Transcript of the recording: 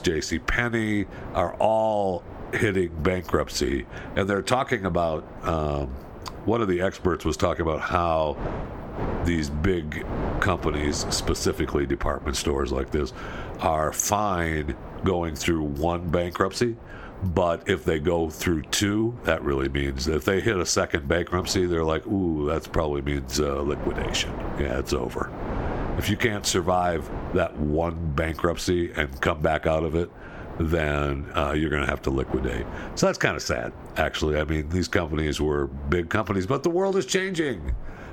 J.C. Penny, are all hitting bankruptcy, and they're talking about. Um, one of the experts was talking about how these big companies, specifically department stores like this, are fine going through one bankruptcy. But if they go through two, that really means if they hit a second bankruptcy, they're like, ooh, that probably means uh, liquidation. Yeah, it's over. If you can't survive that one bankruptcy and come back out of it, then uh, you're going to have to liquidate. So that's kind of sad, actually. I mean, these companies were big companies, but the world is changing.